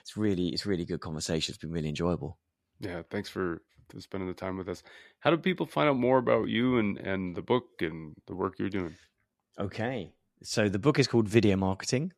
really it's really good conversation. It's been really enjoyable. Yeah, thanks for spending the time with us. How do people find out more about you and and the book and the work you're doing? Okay so the book is called video marketing